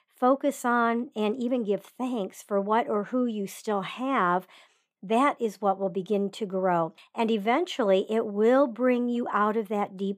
focus on, and even give thanks for what or who you still have, that is what will begin to grow. And eventually it will bring you out of that